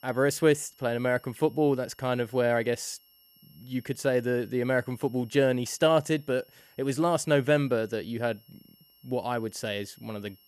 Aberystwyth playing American football. That's kind of where I guess you could say the the American football journey started. But it was last November that you had what i would say is one of the